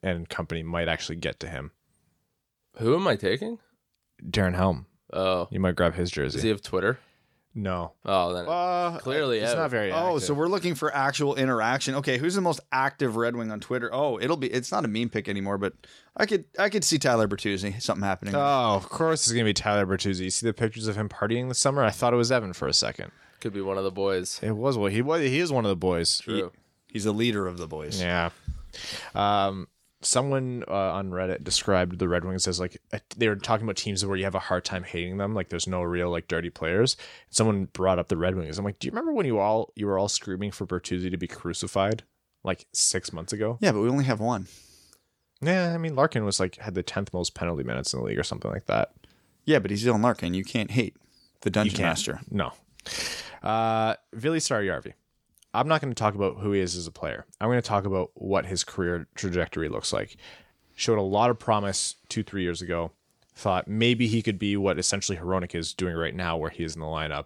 and company might actually get to him who am i taking darren helm oh you might grab his jersey does he have twitter no, oh, then uh, clearly it's not very. Oh, active. so we're looking for actual interaction. Okay, who's the most active Red Wing on Twitter? Oh, it'll be. It's not a meme pick anymore, but I could. I could see Tyler Bertuzzi. Something happening. Oh, of course, it's gonna be Tyler Bertuzzi. You see the pictures of him partying this summer? I thought it was Evan for a second. Could be one of the boys. It was. Well, he was. He is one of the boys. True. He, he's a leader of the boys. Yeah. Um. Someone uh, on Reddit described the Red Wings as like a, they were talking about teams where you have a hard time hating them. Like there's no real, like dirty players. Someone brought up the Red Wings. I'm like, do you remember when you all, you were all screaming for Bertuzzi to be crucified like six months ago? Yeah, but we only have one. Yeah. I mean, Larkin was like had the 10th most penalty minutes in the league or something like that. Yeah, but he's Dylan Larkin. You can't hate the Dungeon Master. No. Uh, Vili Sariarvi. I'm not going to talk about who he is as a player. I'm going to talk about what his career trajectory looks like. Showed a lot of promise two, three years ago. Thought maybe he could be what essentially Heronic is doing right now, where he is in the